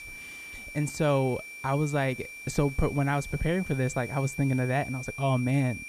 And so. I was like, so when I was preparing for this, like I was thinking of that and I was like, oh man,